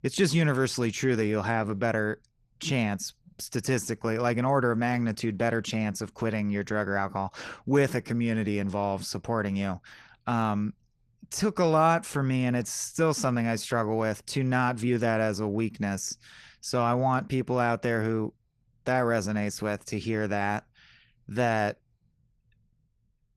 it's just universally true that you'll have a better chance statistically, like an order of magnitude better chance of quitting your drug or alcohol with a community involved supporting you. Um, took a lot for me, and it's still something I struggle with to not view that as a weakness. So I want people out there who, that resonates with to hear that that